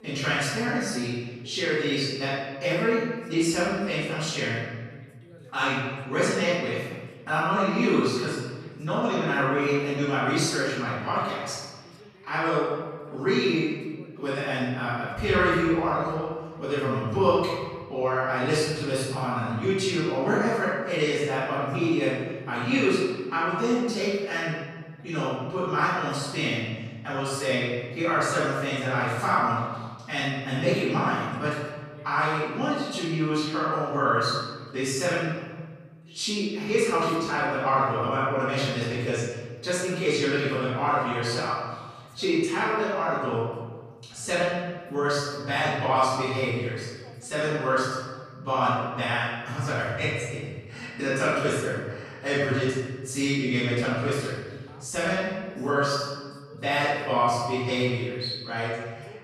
in transparency share these that every these seven things i'm sharing i resonate with and i'm going to use cuz normally when i read and do my research on my podcast i will read whether an uh, a peer review article whether from a book or i listen to this on, on youtube or wherever it is that what media i use i will then take and you know put my own spin and will say here are seven things that i found and and make it mine but i wanted to use her own words the seven she here's how she titled the article i, w- I want to mention this because just in case you're looking for the article yourself she titled the article Seven worst bad boss behaviors. Seven worst bad, bad. I'm oh, sorry. it's a tongue twister. Hey, Bridget. See, you gave me a tongue twister. Seven worst bad boss behaviors, right?